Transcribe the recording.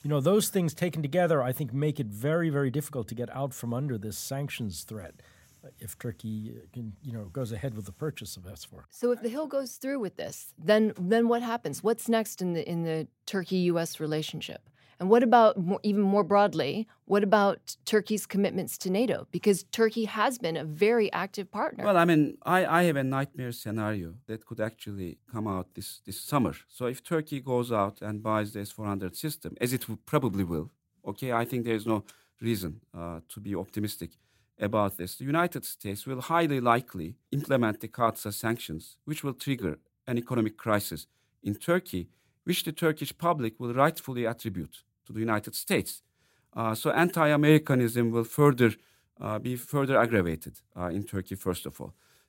you know, those things taken together, I think, make it very, very difficult to get out from under this sanctions threat. If Turkey can, you know, goes ahead with the purchase of S four. So if the hill goes through with this, then then what happens? What's next in the in the Turkey US relationship? And what about mo- even more broadly? What about Turkey's commitments to NATO? Because Turkey has been a very active partner. Well, I mean, I, I have a nightmare scenario that could actually come out this, this summer. So if Turkey goes out and buys this four hundred system, as it w- probably will, okay, I think there is no reason uh, to be optimistic. About this, the United States will highly likely implement the Carter sanctions, which will trigger an economic crisis in Turkey, which the Turkish public will rightfully attribute to the United States. Uh, so, anti-Americanism will further uh, be further aggravated uh, in Turkey. First of all,